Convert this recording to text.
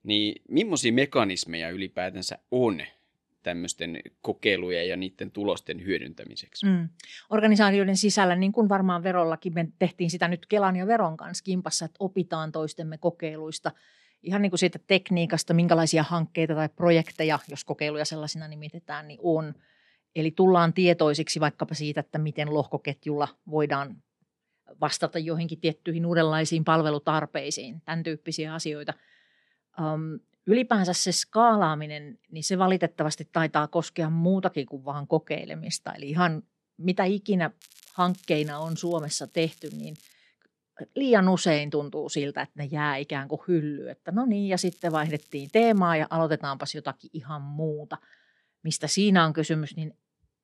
Niin millaisia mekanismeja ylipäätänsä on, tämmöisten kokeiluja ja niiden tulosten hyödyntämiseksi. Mm. Organisaatioiden sisällä, niin kuin varmaan Verollakin, me tehtiin sitä nyt Kelan ja Veron kanssa kimpassa, että opitaan toistemme kokeiluista ihan niin kuin siitä tekniikasta, minkälaisia hankkeita tai projekteja, jos kokeiluja sellaisina nimitetään, niin on. Eli tullaan tietoisiksi vaikkapa siitä, että miten lohkoketjulla voidaan vastata johonkin tiettyihin uudenlaisiin palvelutarpeisiin, tämän tyyppisiä asioita. Um, Ylipäänsä se skaalaaminen, niin se valitettavasti taitaa koskea muutakin kuin vaan kokeilemista. Eli ihan mitä ikinä hankkeina on Suomessa tehty, niin liian usein tuntuu siltä, että ne jää ikään kuin hylly. No niin, ja sitten vaihdettiin teemaa ja aloitetaanpas jotakin ihan muuta. Mistä siinä on kysymys, niin